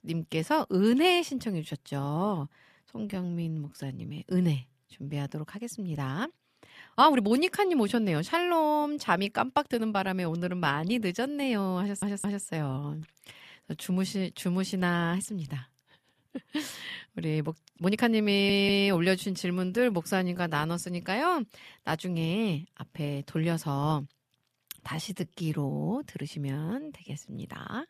은혜 신청해 주셨죠. 송경민 목사님의 은혜 준비하도록 하겠습니다. 아, 우리 모니카님 오셨네요. 샬롬, 잠이 깜빡 드는 바람에 오늘은 많이 늦었네요. 하셨어요. 주무시, 주무시나 했습니다. 우리 모니카님이 올려주신 질문들 목사님과 나눴으니까요. 나중에 앞에 돌려서 다시 듣기로 들으시면 되겠습니다.